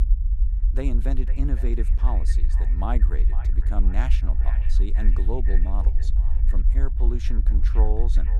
They invented innovative policies that migrated to become national policy and global models, from air pollution controls and